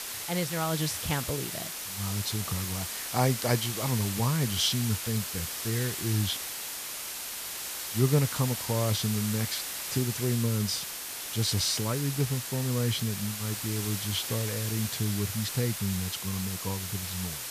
and his neurologist can't believe it. Wow, that's incredible. I, I, I, just, I don't know why. I just seem to think that there, is you're going to come across in the next two to three months just a slightly different formulation that you might be able to just start adding to what he's taking that's going to make all the difference in the